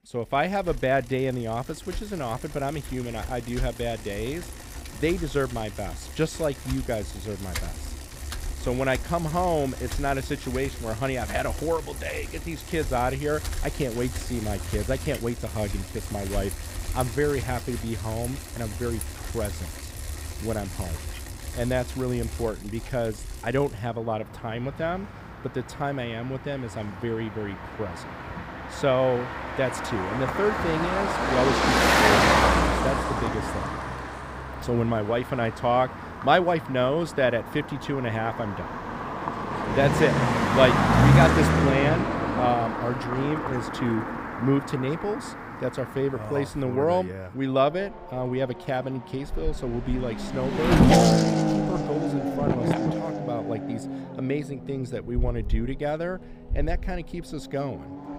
so, if I have a bad day in the office, which isn't often, but I'm a human, I do have bad days, they deserve my best, just like you guys deserve my best. So, when I come home, it's not a situation where, honey, I've had a horrible day, get these kids out of here. I can't wait to see my kids. I can't wait to hug and kiss my wife. I'm very happy to be home and I'm very present when I'm home. And that's really important because I don't have a lot of time with them, but the time I am with them is I'm very, very present. So, that's two and the third thing is we always keep our goals in front of us that's the biggest oh, thing so when my wife and i talk my wife knows that at 52 and a half i'm done that's it like we got this plan um, our dream is to move to naples that's our favorite place oh, in the Florida, world yeah. we love it uh, we have a cabin in caseville so we'll be like snowbirds like we keep our goals in front of us we talk about like these amazing things that we want to do together and that kind of keeps us going